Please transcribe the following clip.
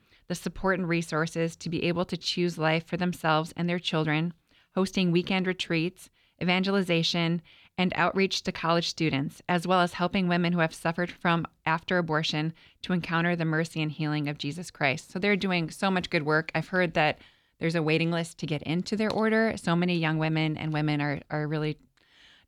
the support and resources to be able to choose life for themselves and their children, hosting weekend retreats evangelization and outreach to college students as well as helping women who have suffered from after abortion to encounter the mercy and healing of Jesus Christ. So they're doing so much good work. I've heard that there's a waiting list to get into their order. So many young women and women are are really